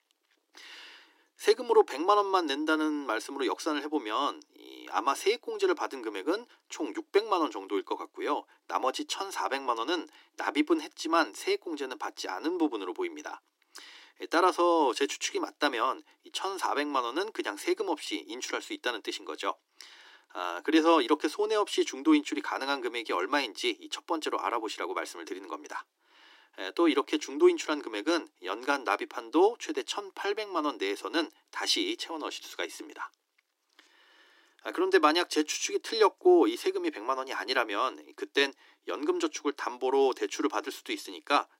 세금으로 100만 원만 낸다는 말씀으로 역산을 해보면 아마 세액공제를 받은 금액은 총 600만 원 정도일 것 같고요. 나머지 1,400만 원은 납입은 했지만 세액공제는 받지 않은 부분으로 보입니다. 따라서 제 추측이 맞다면 1,400만 원은 그냥 세금 없이 인출할 수 있다는 뜻인 거죠. 그래서 이렇게 손해 없이 중도인출이 가능한 금액이 얼마인지 첫 번째로 알아보시라고 말씀을 드리는 겁니다. 또 이렇게 중도인출한 금액은 연간 납입한도 최대 1,800만원 내에서는 다시 채워 넣으실 수가 있습니다. 그런데 만약 재추측이 틀렸고 이 세금이 100만원이 아니라면 그땐 연금저축을 담보로 대출을 받을 수도 있으니까